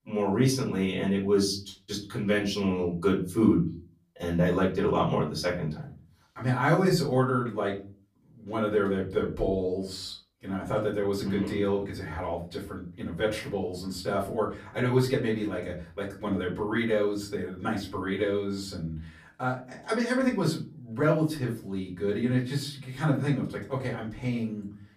more recently and it was just conventional good food and I liked it a lot more the second time i mean i always ordered like one of their their, their bowls you know, I thought that there was a good mm-hmm. deal because it had all the different, you know, vegetables and stuff. Or I'd always get maybe like a like one of their burritos. They had nice burritos, and uh, I mean everything was relatively good. You know, it's just kind of the thing. It's like, okay, I'm paying,